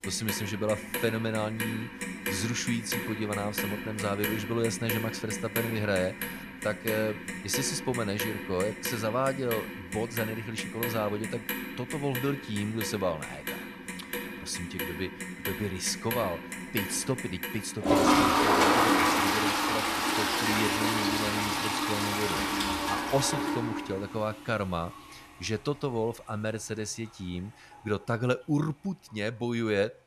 To si myslím, že byla fenomenální, vzrušující podívaná v samotném závěru. Už bylo jasné, že Max Verstappen vyhraje, tak jestli si vzpomeneš, Jirko, jak se zaváděl bod za nejrychlejší kolo v závodě, tak toto Wolf byl tím, kdo se bál, ne, to jako Prosím tě, kdo by, kdo by riskoval pit stopy? Teď pit stopy je riskantní záležitost. Kdo bude riskovat pit stop kvůli jednomu jedinému mistrovskému bodu? A osud tomu chtěl taková karma, že toto Wolf a Mercedes je tím, kdo takhle urputně bojuje,